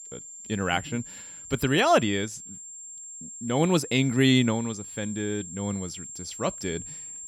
uh, interaction. But the reality is, no one was angry, no one was offended, no one was r- disrupted.